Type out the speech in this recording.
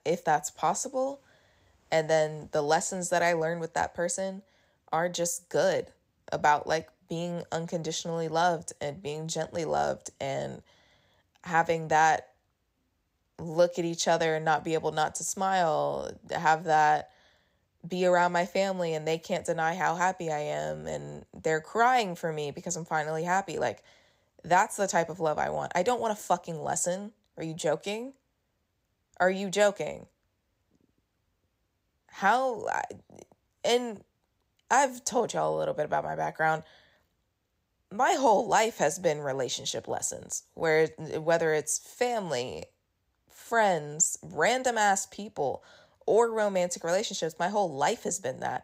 if that's possible. And then the lessons that I learned with that person are just good about like being unconditionally loved and being gently loved and having that look at each other and not be able not to smile have that be around my family and they can't deny how happy i am and they're crying for me because i'm finally happy like that's the type of love i want i don't want a fucking lesson are you joking are you joking how and i've told y'all a little bit about my background my whole life has been relationship lessons where, whether it's family friends random-ass people or romantic relationships my whole life has been that